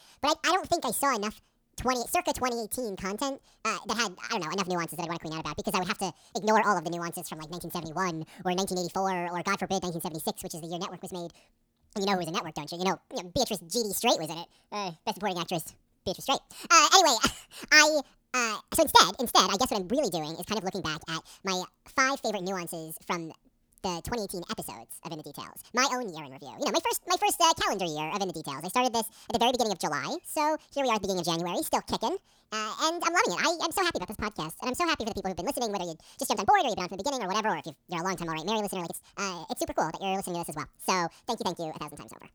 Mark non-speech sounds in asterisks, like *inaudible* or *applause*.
but I I don't think I saw enough 20 circa 2018 content. Uh, that had, I don't know, enough nuances that I'd want to queen out about because I would have to ignore all of the nuances from like 1971 or 1984 or, God forbid, 1976, which is the year Network was made. And you know who is in Network, don't you? You know, you know Beatrice G.D. Strait was in it. Uh, Best supporting actress, Beatrice Strait. Uh, anyway, *laughs* I. Uh, so instead, instead, I guess what I'm really doing is kind of looking back at my five favorite nuances from the 2018 episodes of In the Details, my own year in review. You know, my first, my first uh, calendar year of In the Details. I started this at the very beginning of July. So here we are at the beginning of January, still kicking. Uh, and I'm loving it. I am so happy about this podcast and I'm so happy for the people who've been listening, whether you just jumped on board or you've been on from the beginning or whatever, or if you've, you're a long time, all right, Mary listener, like it's, uh, it's super cool that you're listening to this as well. So thank you. Thank you. A thousand times over.